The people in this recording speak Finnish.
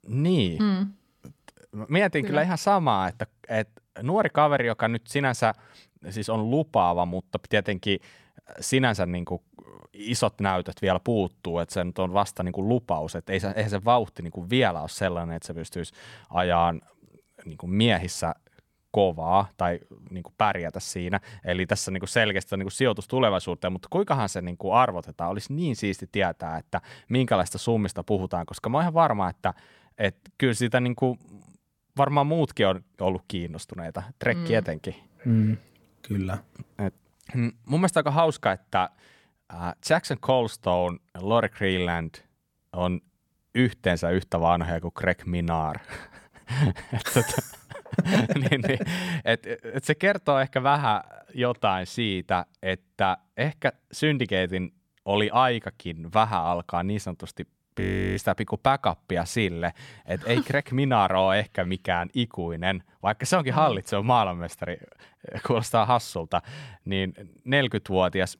Niin. Mm. Mietin kyllä. kyllä ihan samaa, että, että nuori kaveri, joka nyt sinänsä siis on lupaava, mutta tietenkin sinänsä niin kuin isot näytöt vielä puuttuu, että se on vasta niin kuin lupaus, että eihän se vauhti niin kuin vielä ole sellainen, että se pystyisi ajaa niin miehissä, kovaa tai niin pärjätä siinä. Eli tässä niin selkeästi on niin sijoitus tulevaisuuteen, mutta kuikahan se niin arvotetaan. Olisi niin siisti tietää, että minkälaista summista puhutaan, koska mä oon ihan varma, että, että, kyllä siitä niin kuin, varmaan muutkin on ollut kiinnostuneita, trekki mm. mm. Kyllä. Et, mun mielestä on aika hauska, että äh, Jackson Coldstone ja Lord Greenland on yhteensä yhtä vanhoja kuin Craig Minar. että, tutta, että, että, että se kertoo ehkä vähän jotain siitä, että ehkä syndikeetin oli aikakin vähän alkaa niin sanotusti pistää pikkupäkappia sille, että ei Greg Minaro ole ehkä mikään ikuinen, vaikka se onkin hallitseva on maailmanmestari, kuulostaa hassulta, niin 40-vuotias